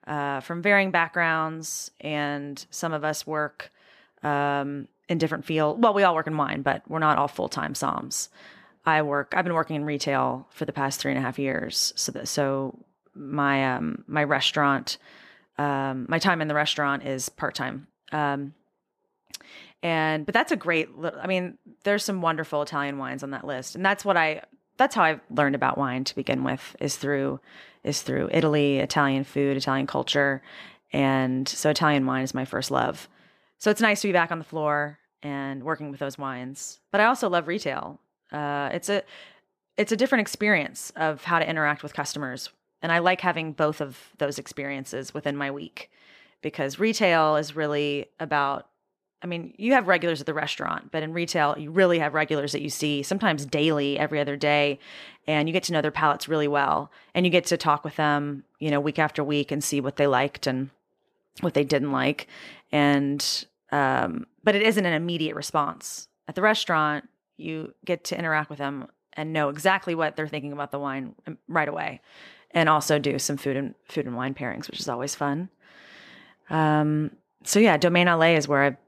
from varying backgrounds. And some of us work, um, in different fields. Well, we all work in wine, but we're not all full-time Psalms. I work, I've been working in retail for the past three and a half years. So, that, so my, um, my restaurant, um, my time in the restaurant is part-time. Um, and but that's a great. Li- I mean, there's some wonderful Italian wines on that list, and that's what I. That's how I have learned about wine to begin with is through, is through Italy, Italian food, Italian culture, and so Italian wine is my first love. So it's nice to be back on the floor and working with those wines. But I also love retail. Uh, it's a, it's a different experience of how to interact with customers, and I like having both of those experiences within my week, because retail is really about. I mean, you have regulars at the restaurant, but in retail you really have regulars that you see sometimes daily, every other day, and you get to know their palates really well and you get to talk with them, you know, week after week and see what they liked and what they didn't like. And um but it isn't an immediate response. At the restaurant, you get to interact with them and know exactly what they're thinking about the wine right away and also do some food and food and wine pairings, which is always fun. Um so yeah domain la is where I've,